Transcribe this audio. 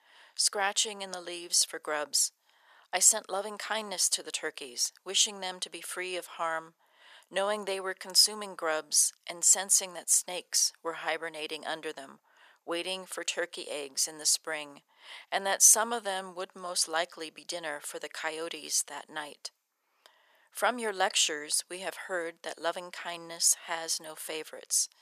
scratching in the leaves for grubs. I sent loving kindness to the turkeys, wishing them to be free of harm, knowing they were consuming grubs, and sensing that snakes were hibernating under them, waiting for turkey eggs in the spring, and that some of them would most likely be dinner for the coyotes that night. From your lectures, we have heard that loving kindness has no favorites.